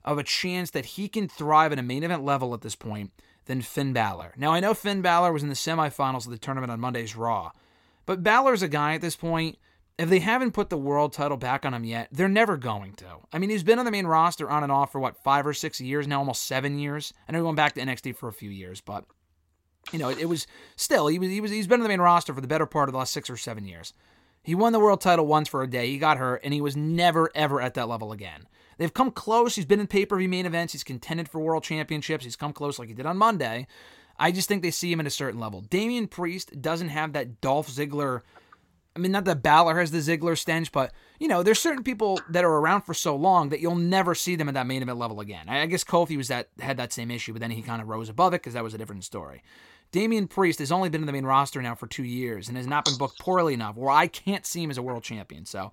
of a chance that he can thrive at a main event level at this point than Finn Balor. Now, I know Finn Balor was in the semifinals of the tournament on Monday's Raw, but Balor's a guy at this point. If they haven't put the world title back on him yet, they're never going to. I mean, he's been on the main roster on and off for, what, five or six years, now almost seven years. And know he's going back to NXT for a few years, but. You know, it was still he was he has been in the main roster for the better part of the last six or seven years. He won the world title once for a day. He got hurt, and he was never ever at that level again. They've come close. He's been in pay per view main events. He's contended for world championships. He's come close, like he did on Monday. I just think they see him at a certain level. Damian Priest doesn't have that Dolph Ziggler. I mean, not that Balor has the Ziggler stench, but you know, there's certain people that are around for so long that you'll never see them at that main event level again. I guess Kofi was that had that same issue, but then he kind of rose above it because that was a different story. Damian Priest has only been in the main roster now for two years and has not been booked poorly enough, where I can't see him as a world champion. So